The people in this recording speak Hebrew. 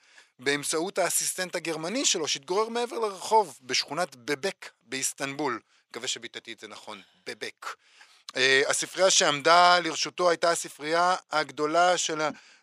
באמצעות האסיסטנט הגרמני שלו, שהתגורר מעבר לרחוב בשכונת בבק באיסטנבול. מקווה שביטאתי את זה נכון, בבק. Uh, הספרייה שעמדה לרשותו הייתה הספרייה הגדולה של